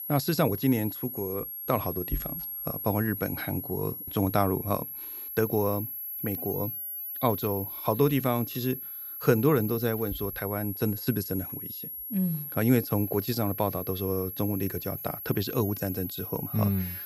那事实上，我今年出国到了好多地方啊，包括日本、韩国、中国大陆、德国、美国、澳洲，好多地方。其实很多人都在问说，台湾真的是不是真的很危险？嗯啊，因为从国际上的报道都说，中国立刻就要打，特别是俄乌战争之后嘛、嗯